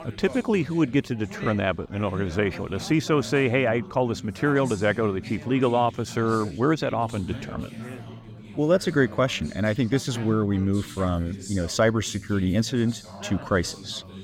Now, typically, who would get to determine that in an organization? Would a CISO say, "Hey, I call this material"? Does that go to the chief legal officer? Where is that often determined? Well, that's a great question, and I think this is where we move from you know cybersecurity incident to crisis,